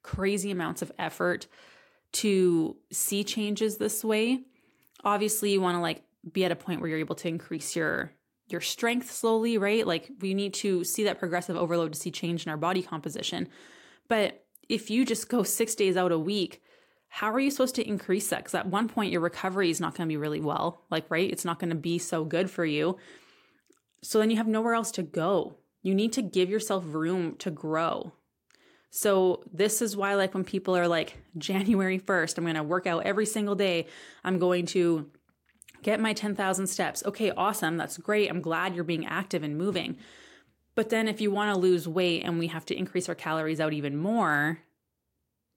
crazy amounts of effort to see changes this way obviously you want to like be at a point where you're able to increase your your strength slowly right like we need to see that progressive overload to see change in our body composition but if you just go six days out a week how are you supposed to increase that? Because at one point, your recovery is not going to be really well, like, right? It's not going to be so good for you. So then you have nowhere else to go. You need to give yourself room to grow. So, this is why, like, when people are like, January 1st, I'm going to work out every single day. I'm going to get my 10,000 steps. Okay, awesome. That's great. I'm glad you're being active and moving. But then, if you want to lose weight and we have to increase our calories out even more,